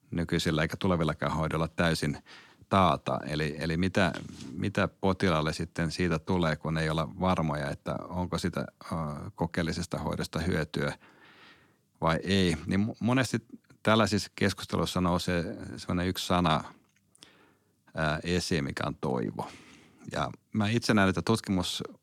nykyisillä eikä tulevillakaan hoidolla täysin taata. Eli, eli, mitä, mitä potilaalle sitten siitä tulee, kun ei olla varmoja, että onko sitä kokeellisesta hoidosta hyötyä vai ei. Niin monesti tällaisissa siis keskustelussa nousee sellainen yksi sana esiin, mikä on toivo. Ja mä itse näen, että tutkimus